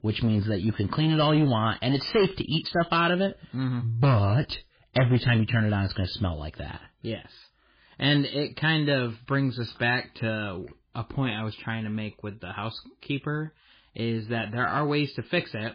which means that you can clean it all you want and it's safe to eat stuff out of it, mm-hmm. but every time you turn it on it's going to smell like that. Yes. And it kind of brings us back to a point I was trying to make with the housekeeper is that there are ways to fix it